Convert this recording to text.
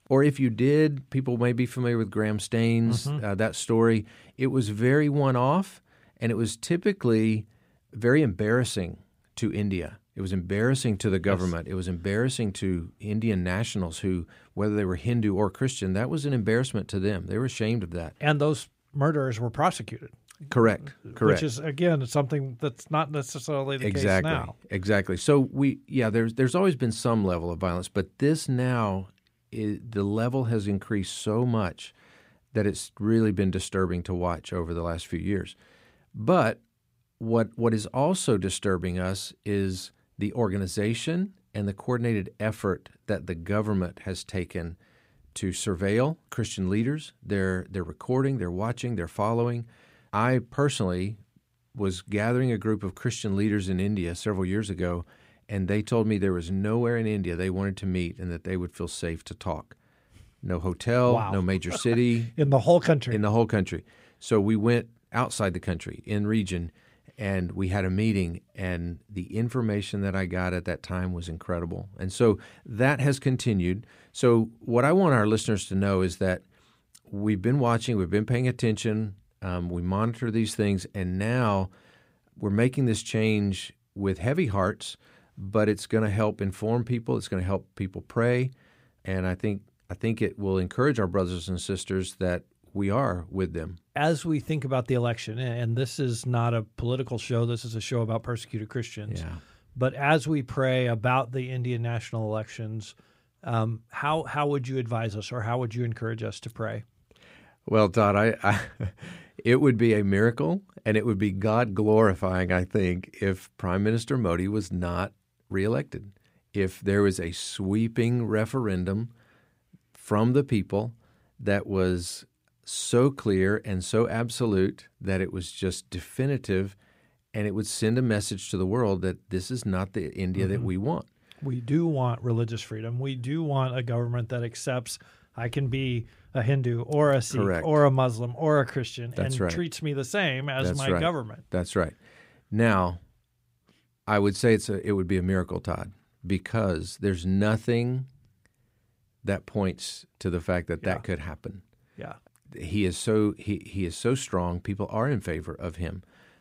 Or if you did, people may be familiar with Graham Staines, mm-hmm. uh, that story. It was very one off and it was typically very embarrassing to India. It was embarrassing to the government. Yes. It was embarrassing to Indian nationals who, whether they were Hindu or Christian, that was an embarrassment to them. They were ashamed of that. And those murderers were prosecuted. Correct. Correct. Which is again something that's not necessarily the exactly. case now. Exactly. Exactly. So we, yeah, there's there's always been some level of violence, but this now, it, the level has increased so much that it's really been disturbing to watch over the last few years. But what what is also disturbing us is the organization and the coordinated effort that the government has taken to surveil christian leaders they're they're recording they're watching they're following i personally was gathering a group of christian leaders in india several years ago and they told me there was nowhere in india they wanted to meet and that they would feel safe to talk no hotel wow. no major city in the whole country in the whole country so we went outside the country in region and we had a meeting and the information that i got at that time was incredible and so that has continued so what i want our listeners to know is that we've been watching we've been paying attention um, we monitor these things and now we're making this change with heavy hearts but it's going to help inform people it's going to help people pray and i think i think it will encourage our brothers and sisters that we are with them as we think about the election, and this is not a political show. This is a show about persecuted Christians. Yeah. But as we pray about the Indian national elections, um, how how would you advise us, or how would you encourage us to pray? Well, Todd, I, I it would be a miracle, and it would be God glorifying. I think if Prime Minister Modi was not reelected, if there was a sweeping referendum from the people that was. So clear and so absolute that it was just definitive, and it would send a message to the world that this is not the India mm-hmm. that we want. We do want religious freedom. We do want a government that accepts I can be a Hindu or a Sikh Correct. or a Muslim or a Christian, That's and right. treats me the same as That's my right. government. That's right. Now, I would say it's a, it would be a miracle, Todd, because there's nothing that points to the fact that that yeah. could happen. Yeah. He is, so, he, he is so strong, people are in favor of him.